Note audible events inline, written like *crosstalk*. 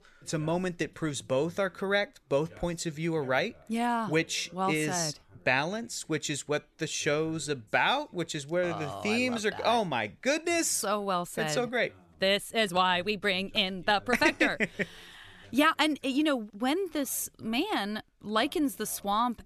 it's a moment that proves both are correct, both points of view are right. Yeah. Which well is said. balance, which is what the show's about, which is where oh, the themes are that. Oh my goodness. So well said it's so great. This is why we bring in the Perfector. *laughs* yeah, and you know, when this man likens the swamp